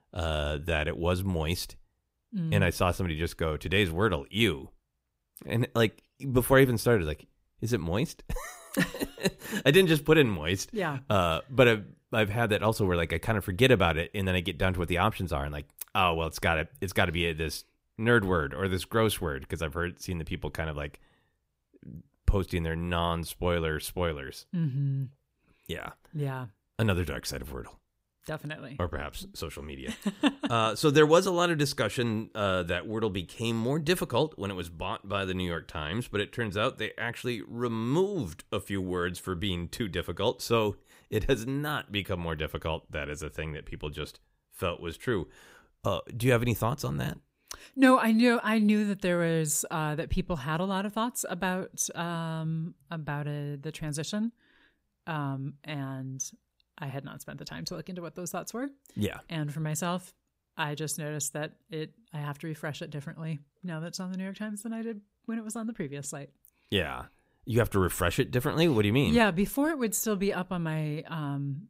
uh, that it was moist mm. and I saw somebody just go, today's word'll ew. And like before I even started, like, is it moist? I didn't just put in moist. Yeah. Uh, but a I've had that also, where like I kind of forget about it, and then I get down to what the options are, and like, oh well, it's got to it's got to be a, this nerd word or this gross word because I've heard seen the people kind of like posting their non spoiler spoilers. Mm-hmm. Yeah, yeah. Another dark side of Wordle, definitely, or perhaps social media. uh, so there was a lot of discussion uh, that Wordle became more difficult when it was bought by the New York Times, but it turns out they actually removed a few words for being too difficult. So. It has not become more difficult. That is a thing that people just felt was true. Uh, do you have any thoughts on that? No, I knew I knew that there was uh, that people had a lot of thoughts about um, about a, the transition, um, and I had not spent the time to look into what those thoughts were. Yeah. And for myself, I just noticed that it. I have to refresh it differently now that it's on the New York Times than I did when it was on the previous site. Yeah. You have to refresh it differently? What do you mean? Yeah, before it would still be up on my um,